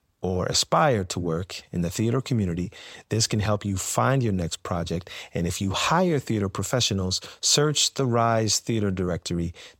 or aspire to work in the theater community, this can help you find your next project. And if you hire theater professionals, search the Rise Theater directory